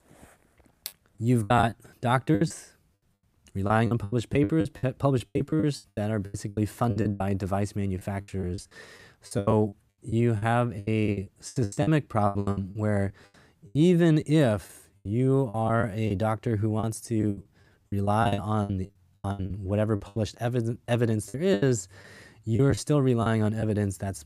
you've got doctors relying on published papers, pe- published papers that are basically funded by device manufacturers. So you have a systemic problem where even if you are a doctor who wants to rely on the, on whatever published evid- evidence there is. You are still relying on evidence that's